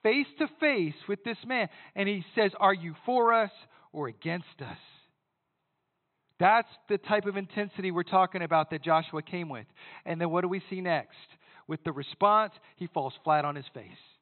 face to face with this man and he says, Are you for us or against us? That's the type of intensity we're talking about that Joshua came with. And then what do we see next? With the response, he falls flat on his face.